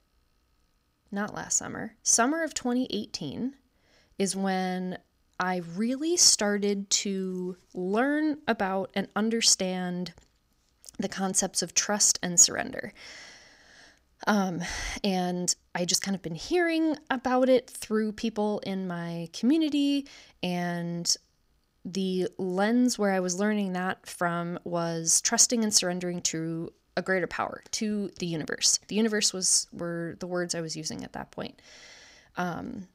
not last summer, summer of 2018 is when I really started to learn about and understand the concepts of trust and surrender. Um, and I had just kind of been hearing about it through people in my community. And the lens where I was learning that from was trusting and surrendering to a greater power, to the universe. The universe was were the words I was using at that point. Um,